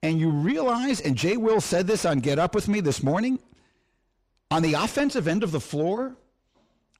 and you realize, and Jay Will said this on Get Up With Me this morning on the offensive end of the floor,